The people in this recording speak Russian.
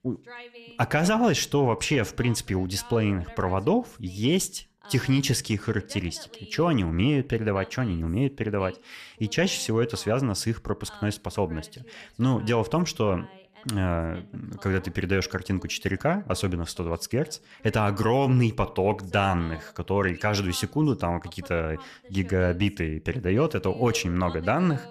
Оказалось, что вообще, в принципе, у дисплейных проводов есть технические характеристики, что они умеют передавать, что они не умеют передавать. И чаще всего это связано с их пропускной способностью. Ну, дело в том, что э, когда ты передаешь картинку 4К, особенно в 120 Гц, это огромный поток данных, который каждую секунду там какие-то гигабиты передает. Это очень много данных.